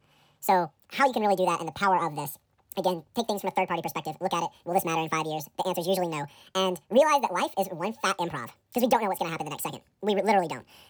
So how you can really do that and the power of this, again, take things from a third party perspective, look at it, will this matter in five years, the answer is usually no, and realize that life is one fat improv, because we don't know what's going to happen the next second. We re- literally don't.